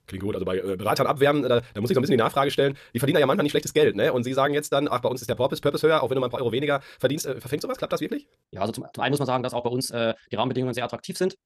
Klingt gut, also bei äh, Beratern abwerben äh, da, da muss ich so ein bisschen die Nachfrage stellen. Die verdienen ja manchmal nicht schlechtes Geld, ne? Und sie sagen jetzt dann, ach, bei uns ist der Purpose höher, auch wenn du mal ein paar Euro weniger verdienst. Äh, verfängt sowas? Klappt das wirklich? Ja, also zum, zum einen muss man sagen, dass auch bei uns äh, die Rahmenbedingungen sehr attraktiv sind.